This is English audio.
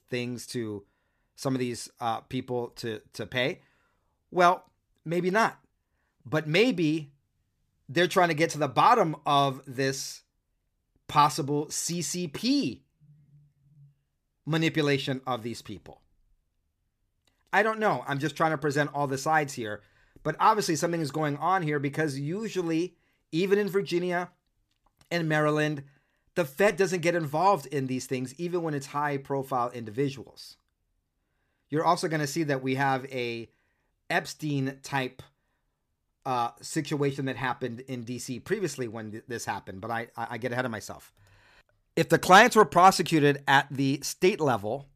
things to, some of these uh, people to to pay. Well, maybe not. But maybe they're trying to get to the bottom of this possible CCP manipulation of these people. I don't know. I'm just trying to present all the sides here. But obviously something is going on here because usually even in virginia and maryland the fed doesn't get involved in these things even when it's high profile individuals you're also going to see that we have a epstein type uh, situation that happened in dc previously when this happened but I, I get ahead of myself if the clients were prosecuted at the state level